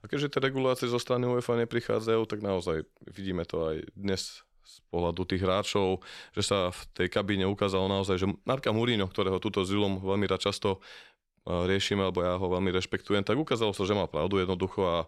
A keďže tie regulácie zo strany UEFA neprichádzajú, tak naozaj vidíme to aj dnes z pohľadu tých hráčov, že sa v tej kabíne ukázalo naozaj, že Marka Murino, ktorého túto zilom veľmi rád často riešime, alebo ja ho veľmi rešpektujem, tak ukázalo sa, že má pravdu jednoducho a